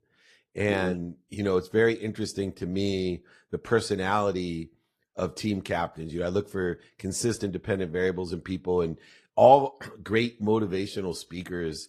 And mm-hmm. you know, it's very interesting to me the personality of team captains. You, know, I look for consistent, dependent variables in people, and all great motivational speakers